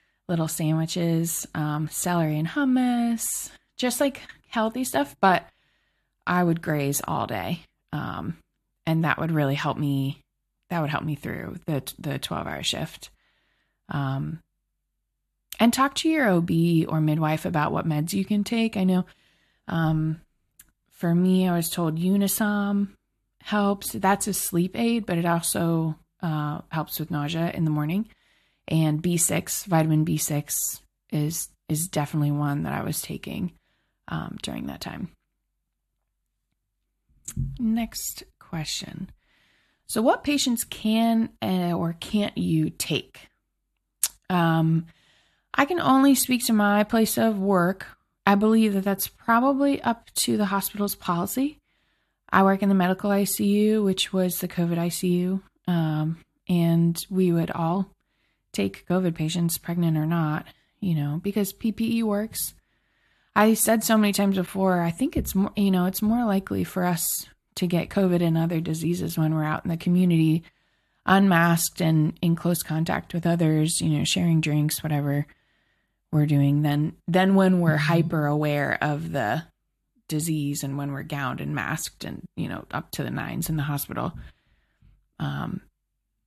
little sandwiches, um celery and hummus, just like healthy stuff, but I would graze all day um. And that would really help me. That would help me through the, the twelve hour shift. Um, and talk to your OB or midwife about what meds you can take. I know, um, for me, I was told Unisom helps. That's a sleep aid, but it also uh, helps with nausea in the morning. And B six, vitamin B six is is definitely one that I was taking um, during that time. Next question. So what patients can or can't you take? Um, I can only speak to my place of work. I believe that that's probably up to the hospital's policy. I work in the medical ICU, which was the COVID ICU. Um, and we would all take COVID patients pregnant or not, you know, because PPE works. I said so many times before, I think it's more, you know, it's more likely for us to get covid and other diseases when we're out in the community unmasked and in close contact with others, you know, sharing drinks, whatever we're doing, then, then when we're hyper aware of the disease and when we're gowned and masked and, you know, up to the nines in the hospital. Um,